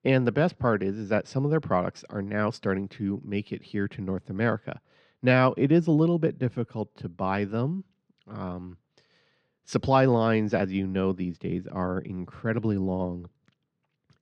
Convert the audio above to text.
And the best part is, is that some of their products are now starting to make it here to North America. Now, it is a little bit difficult to buy them. Um, Supply lines, as you know these days, are incredibly long.